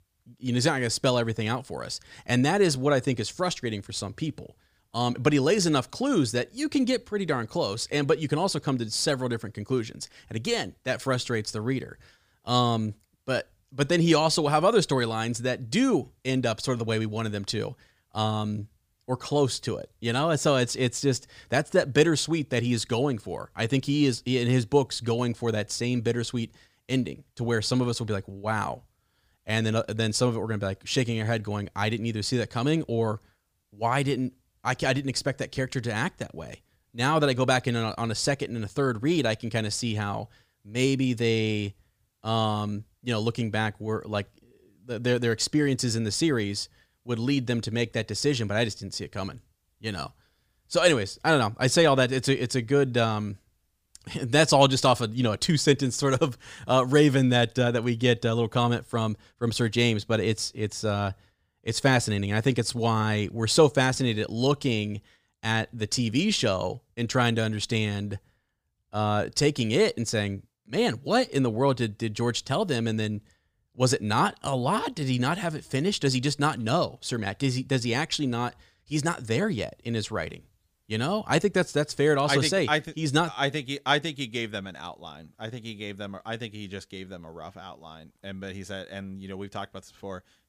you know he's not going to spell everything out for us and that is what i think is frustrating for some people um, but he lays enough clues that you can get pretty darn close and but you can also come to several different conclusions and again that frustrates the reader um, but but then he also will have other storylines that do end up sort of the way we wanted them to um, or close to it, you know. And so it's it's just that's that bittersweet that he is going for. I think he is in his books going for that same bittersweet ending to where some of us will be like, wow, and then uh, then some of it we're gonna be like shaking our head, going, I didn't either see that coming, or why didn't I? I didn't expect that character to act that way. Now that I go back in a, on a second and in a third read, I can kind of see how maybe they, um, you know, looking back were like the, their their experiences in the series would lead them to make that decision, but I just didn't see it coming, you know, so anyways, I don't know, I say all that, it's a, it's a good, um, that's all just off of, you know, a two-sentence sort of uh, raven that, uh, that we get a little comment from, from Sir James, but it's, it's, uh, it's fascinating, I think it's why we're so fascinated at looking at the TV show and trying to understand uh taking it and saying, man, what in the world did, did George tell them, and then was it not a lot? Did he not have it finished? Does he just not know, Sir Matt? Does, does he actually not he's not there yet in his writing? You know? I think that's that's fair to also I think, say I th- he's not I think he I think he gave them an outline. I think he gave them I think he just gave them a rough outline. And but he said, and you know, we've talked about this before.